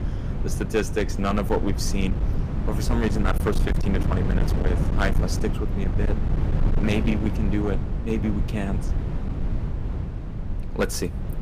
the statistics, none of what we've seen. But for some reason, that first 15 to 20 minutes with Haifa sticks with me a bit. Maybe we can do it. Maybe we can't. Let's see.